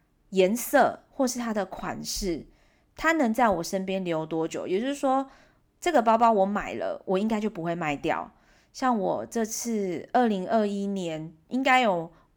颜色或是它的款式，它能在我身边留多久？也就是说，这个包包我买了，我应该就不会卖掉。像我这次二零二一年应该有